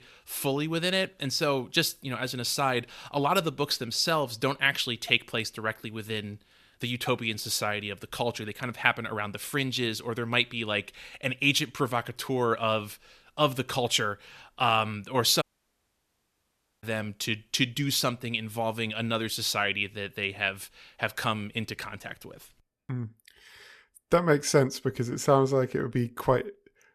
fully within it. And so, just you know, as an aside, a lot of the books themselves don't actually take place directly within the utopian society of the culture. They kind of happen around the fringes, or there might be like an agent provocateur of of the culture, um, or someone them to to do something involving another society that they have have come into contact with. Mm. That makes sense because it sounds like it would be quite